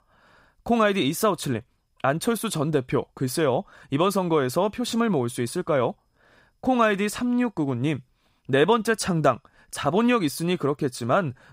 콩아이디 2457님 안철수 전 대표 글쎄요 이번 선거에서 표심을 모을 수 있을까요? 콩아이디 3699님 네 번째 창당 자본력 있으니 그렇겠지만